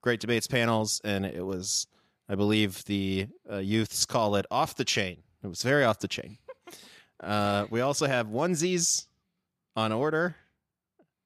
great debates panels, and it was i believe the uh, youths call it off the chain it was very off the chain uh, we also have onesies on order